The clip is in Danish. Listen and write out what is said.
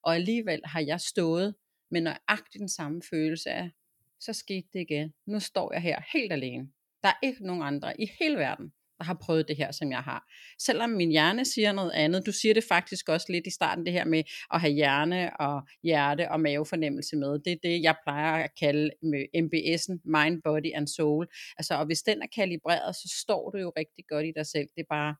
Og alligevel har jeg stået med nøjagtig den samme følelse af, så skete det igen. Nu står jeg her helt alene. Der er ikke nogen andre i hele verden, har prøvet det her, som jeg har. Selvom min hjerne siger noget andet, du siger det faktisk også lidt i starten, det her med at have hjerne og hjerte og mavefornemmelse med, det er det, jeg plejer at kalde med MBS'en, mind, body and soul. Altså, og hvis den er kalibreret, så står du jo rigtig godt i dig selv. Det er bare,